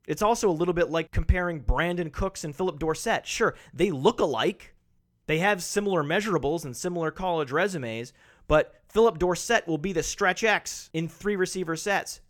It's also a little bit like comparing Brandon Cooks and Philip Dorset. Sure, they look alike. They have similar measurables and similar college resumes, but Philip Dorset will be the stretch X in three receiver sets